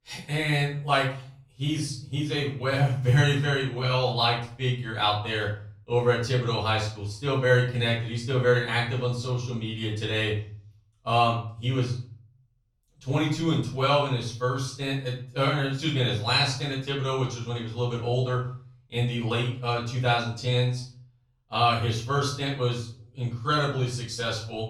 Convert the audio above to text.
and like he's he's a very, very well-liked figure out there over at thibodeau high school, still very connected. he's still very active on social media today. Um, he was 22 and 12 in his first stint, at, uh, excuse me, in his last stint at Thibodeau, which was when he was a little bit older in the late uh, 2010s. Uh, his first stint was incredibly successful.